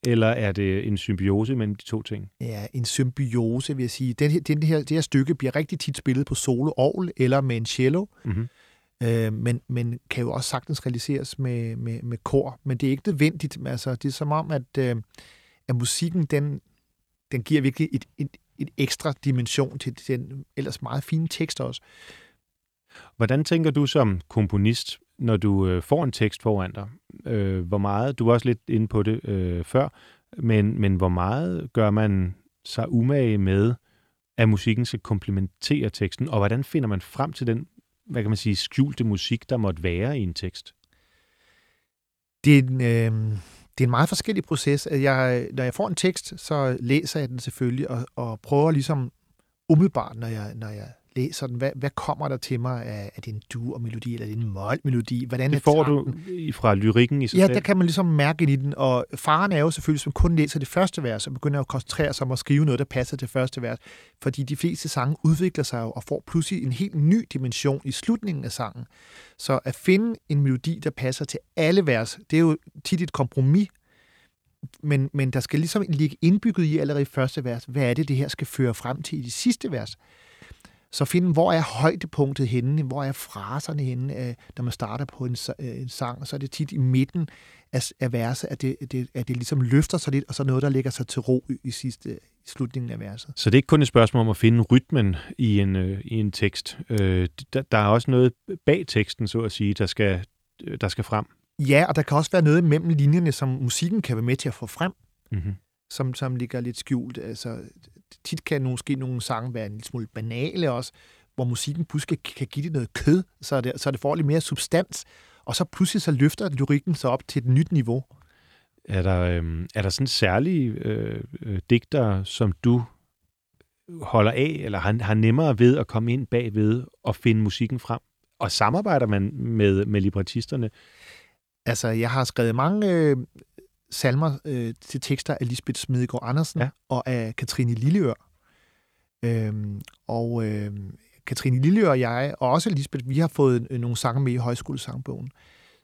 eller er det en symbiose mellem de to ting? Ja, en symbiose vil jeg sige. Den her, den her, det her stykke bliver rigtig tit spillet på solo eller med en cello. Mm-hmm. Men, men kan jo også sagtens realiseres med, med, med kor, men det er ikke nødvendigt. Altså, det er som om, at, at musikken den, den giver virkelig en et, et, et ekstra dimension til den ellers meget fine tekst også. Hvordan tænker du som komponist, når du får en tekst foran dig? Hvor meget du var også lidt inde på det øh, før, men, men hvor meget gør man sig umage med, at musikken skal komplementere teksten, og hvordan finder man frem til den? hvad kan man sige, skjulte musik, der måtte være i en tekst? Det er en, øh, det er en meget forskellig proces. Jeg, når jeg får en tekst, så læser jeg den selvfølgelig, og, og prøver ligesom umiddelbart, når jeg... Når jeg sådan, hvad, hvad kommer der til mig? Er det en du-melodi, eller er det en måll-melodi? får er du fra lyrikken i sig lyriken? Ja, der kan man ligesom mærke i den. Og faren er jo selvfølgelig, som man kun læser det første vers, og begynder at koncentrere sig om at skrive noget, der passer til det første vers. Fordi de fleste sange udvikler sig jo, og får pludselig en helt ny dimension i slutningen af sangen. Så at finde en melodi, der passer til alle vers, det er jo tit et kompromis. Men, men der skal ligesom ligge indbygget i allerede i første vers, hvad er det, det her skal føre frem til i det sidste vers? Så finde, hvor er højdepunktet henne, hvor er fraserne henne, når man starter på en sang, så er det tit i midten af verset, at det, at det, at det, ligesom løfter sig lidt, og så noget, der lægger sig til ro i, sidste, i slutningen af verset. Så det er ikke kun et spørgsmål om at finde rytmen i en, i en tekst. Der er også noget bag teksten, så at sige, der skal, der skal frem. Ja, og der kan også være noget imellem linjerne, som musikken kan være med til at få frem, mm-hmm. som, som ligger lidt skjult. Altså, Tidt kan måske nogle sange være en lille smule banale også, hvor musikken pludselig kan give det noget kød, så er det får lidt mere substans. Og så pludselig så løfter lyrikken så op til et nyt niveau. Er der, er der sådan særlige øh, digter, som du holder af, eller har, har nemmere ved at komme ind bagved og finde musikken frem? Og samarbejder man med, med librettisterne? Altså, jeg har skrevet mange... Øh, salmer øh, til tekster af Lisbeth Smedegaard Andersen ja. og af Katrine Lillør. Øhm, og øh, Katrine Lillør og jeg, og også Lisbeth, vi har fået nogle sange med i højskolesangbogen.